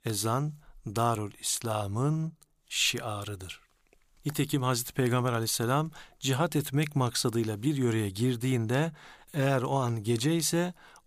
ezan Darul İslam'ın şiarıdır. İtekim Hazreti Peygamber Aleyhisselam cihat etmek maksadıyla bir yöreye girdiğinde eğer o an gece ise